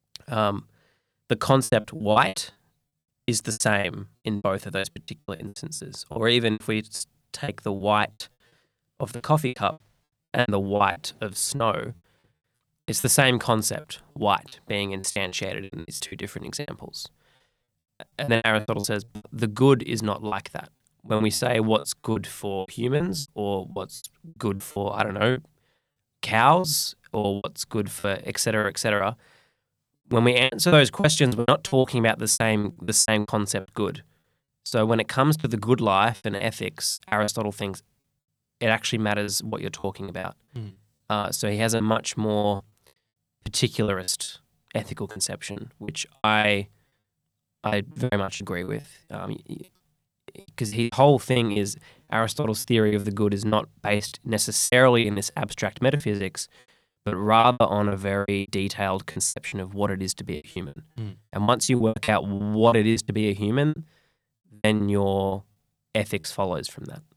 um, the concept white is the same in both of those particular instances. Or even if we take the white of the coffee cup and the white of snow, it's the same concept, white being instantiated in these two different examples, and then Aristotle says, "But the good is not like that. When we say what's good for humans, or what's good for I don't know, cows, or what's good for etc. Cetera, etc. Cetera, when we answer those questions, we're not talking about the same the same concept, good. So when it comes to the good life and ethics, Aristotle thinks it actually matters what you're talking about. Mm. Uh, so he has a much more particularist ethical conception, which I I very much agree with. because um, his whole thing is Aristotle's theory of the good is not based necessarily in this abstract metaphysics, but rather on a very detailed conception of what it is to be a human. Mm. And once you work out what it is to be a human, then your ethics follows from that.